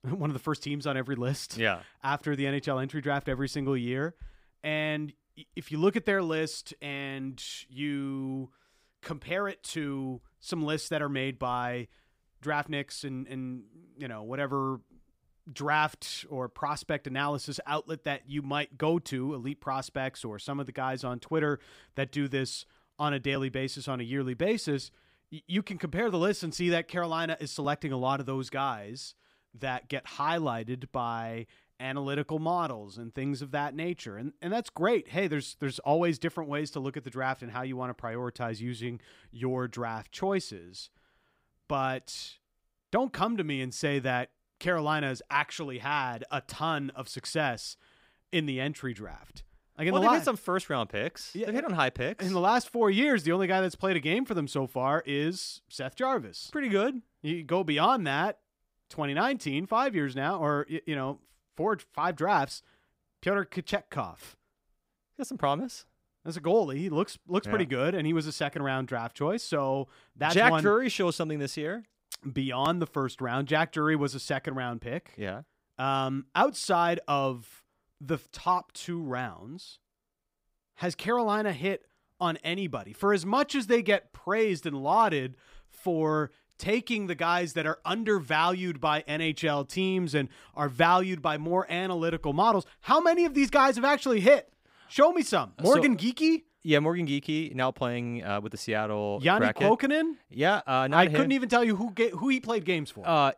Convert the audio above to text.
one of the first teams on every list yeah. after the NHL entry draft every single year. And if you look at their list and you compare it to some lists that are made by, draft nicks and and you know whatever draft or prospect analysis outlet that you might go to, elite prospects or some of the guys on Twitter that do this on a daily basis, on a yearly basis, you can compare the list and see that Carolina is selecting a lot of those guys that get highlighted by analytical models and things of that nature, and and that's great. Hey, there's there's always different ways to look at the draft and how you want to prioritize using your draft choices. But don't come to me and say that Carolina's actually had a ton of success in the entry draft. I like well, the they li- hit some first-round picks. Yeah. They hit on high picks in the last four years. The only guy that's played a game for them so far is Seth Jarvis. Pretty good. You go beyond that, 2019, five years now, or you know, four, five drafts. Pyotr Kachekov got some promise. As a goalie. He looks looks yeah. pretty good, and he was a second round draft choice. So Jack one Drury shows something this year. Beyond the first round, Jack Drury was a second round pick. Yeah. Um, outside of the top two rounds, has Carolina hit on anybody? For as much as they get praised and lauded for taking the guys that are undervalued by NHL teams and are valued by more analytical models, how many of these guys have actually hit? show me some Morgan so, geeky yeah Morgan geeky now playing uh, with the Seattle Yanni Coin yeah uh, I him. couldn't even tell you who ge- who he played games for